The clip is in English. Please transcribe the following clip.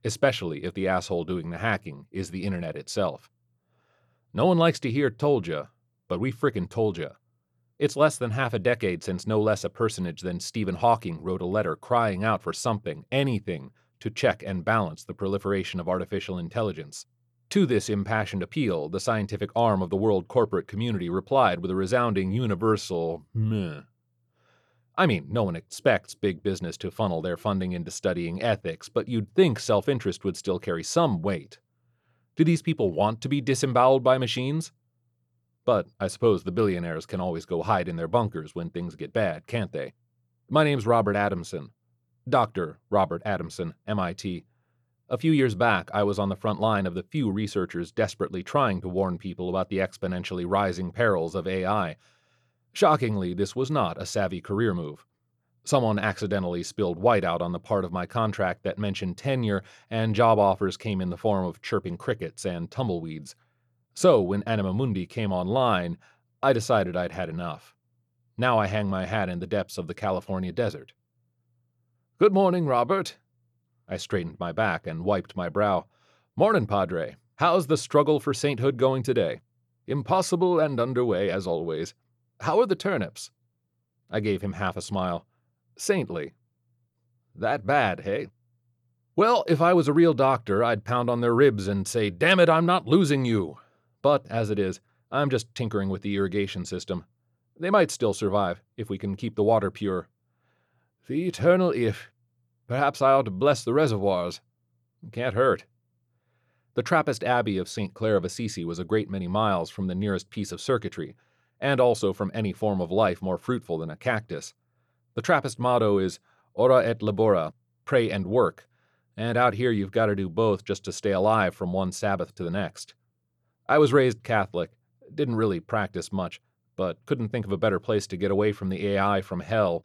Especially if the asshole doing the hacking is the internet itself. No one likes to hear told ya, but we frickin' told ya. It's less than half a decade since no less a personage than Stephen Hawking wrote a letter crying out for something, anything, to check and balance the proliferation of artificial intelligence. To this impassioned appeal, the scientific arm of the world corporate community replied with a resounding universal, meh. I mean, no one expects big business to funnel their funding into studying ethics, but you'd think self interest would still carry some weight. Do these people want to be disemboweled by machines? But I suppose the billionaires can always go hide in their bunkers when things get bad, can't they? My name's Robert Adamson. Dr. Robert Adamson, MIT. A few years back, I was on the front line of the few researchers desperately trying to warn people about the exponentially rising perils of AI. Shockingly, this was not a savvy career move. Someone accidentally spilled white out on the part of my contract that mentioned tenure, and job offers came in the form of chirping crickets and tumbleweeds. So when Anima Mundi came online, I decided I'd had enough. Now I hang my hat in the depths of the California desert. Good morning, Robert. I straightened my back and wiped my brow. Morning, Padre. How's the struggle for sainthood going today? Impossible and underway, as always. How are the turnips? I gave him half a smile. Saintly. That bad, hey? Well, if I was a real doctor, I'd pound on their ribs and say, damn it, I'm not losing you. But as it is, I'm just tinkering with the irrigation system. They might still survive, if we can keep the water pure. The eternal if. Perhaps I ought to bless the reservoirs. Can't hurt. The Trappist Abbey of St. Clair of Assisi was a great many miles from the nearest piece of circuitry. And also from any form of life more fruitful than a cactus. The Trappist motto is Ora et Labora, pray and work, and out here you've got to do both just to stay alive from one Sabbath to the next. I was raised Catholic, didn't really practice much, but couldn't think of a better place to get away from the AI from hell.